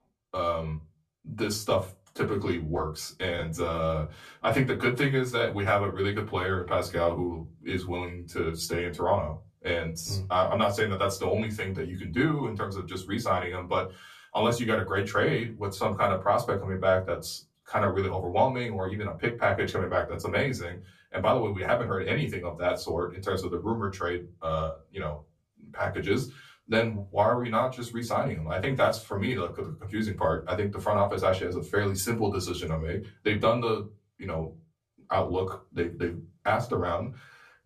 um, this stuff typically works. And uh, I think the good thing is that we have a really good player in Pascal who is willing to stay in Toronto and mm. i'm not saying that that's the only thing that you can do in terms of just resigning them but unless you got a great trade with some kind of prospect coming back that's kind of really overwhelming or even a pick package coming back that's amazing and by the way we haven't heard anything of that sort in terms of the rumor trade uh, you know packages then why are we not just resigning them i think that's for me like the, the confusing part i think the front office actually has a fairly simple decision to make they've done the you know outlook They've they've asked around